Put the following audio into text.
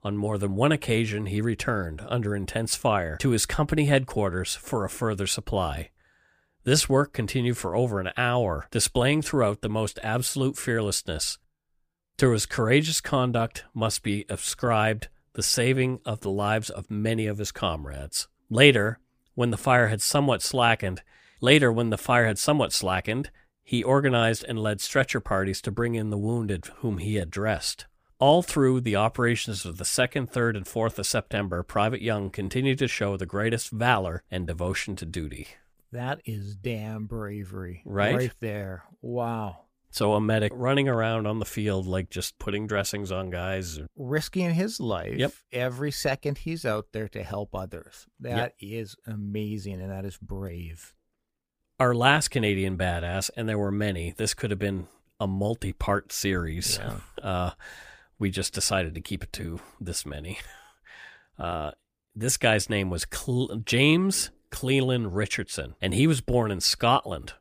on more than one occasion he returned, under intense fire, to his company headquarters for a further supply. This work continued for over an hour, displaying throughout the most absolute fearlessness. To his courageous conduct must be ascribed the saving of the lives of many of his comrades. Later, when the fire had somewhat slackened, later when the fire had somewhat slackened, he organized and led stretcher parties to bring in the wounded whom he had dressed. All through the operations of the second, third, and fourth of September, Private Young continued to show the greatest valor and devotion to duty. That is damn bravery. Right, right there. Wow. So, a medic running around on the field, like just putting dressings on guys. Risking his life yep. every second he's out there to help others. That yep. is amazing and that is brave. Our last Canadian badass, and there were many, this could have been a multi part series. Yeah. Uh, we just decided to keep it to this many. Uh, this guy's name was Cl- James Cleland Richardson, and he was born in Scotland